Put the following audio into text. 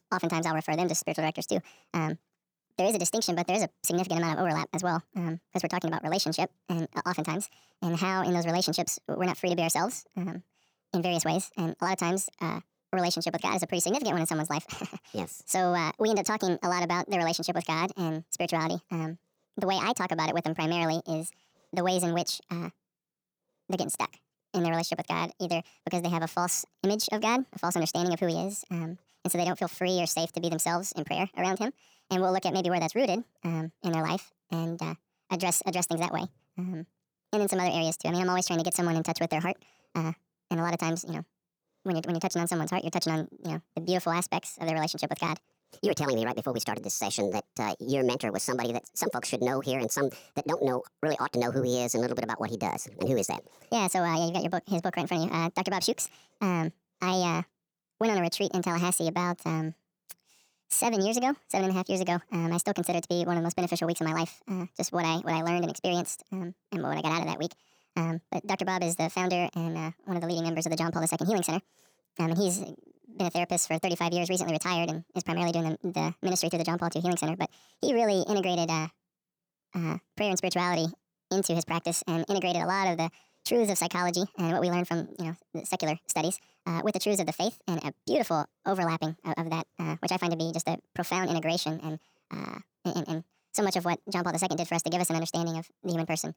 oftentimes, I'll refer them to spiritual directors too. Um, there is a distinction, but there is a significant amount of overlap as well because um, we're talking about relationship, and uh, oftentimes and how in those relationships we're not free to be ourselves um, in various ways and a lot of times uh, a relationship with god is a pretty significant one in someone's life yes so uh, we end up talking a lot about their relationship with god and spirituality um, the way i talk about it with them primarily is the ways in which uh, they're getting stuck in their relationship with god either because they have a false Image of God, a false understanding of who He is, um, and so they don't feel free or safe to be themselves in prayer around Him. And we'll look at maybe where that's rooted um, in their life and uh, address address things that way, um, and then some other areas too. I mean, I'm always trying to get someone in touch with their heart, uh, and a lot of times, you know, when you're when you're touching on someone's heart, you're touching on you know the beautiful aspects of their relationship with God. You were telling me right before we started this session that uh, your mentor was somebody that some folks should know here, and some that don't know really ought to know who he is and a little bit about what he does. And who is that? Yeah. So uh, yeah, you've got your book, his book, right in front of you, uh, Dr. Bob Shooks. Um, I uh, went on a retreat in Tallahassee about. Um, Seven years ago, seven and a half years ago, um, I still consider it to be one of the most beneficial weeks of my life. Uh, just what I what I learned and experienced, um, and what I got out of that week. Um, but Dr. Bob is the founder and uh, one of the leading members of the John Paul II Healing Center, um, and he's been a therapist for 35 years. Recently retired, and is primarily doing the the ministry through the John Paul II Healing Center. But he really integrated. Uh, uh, prayer and spirituality into his practice, and integrated a lot of the truths of psychology and what we learned from you know the secular studies uh, with the truths of the faith, and a beautiful overlapping of, of that, uh, which I find to be just a profound integration, and, uh, and and so much of what John Paul II did for us to give us an understanding of the human person.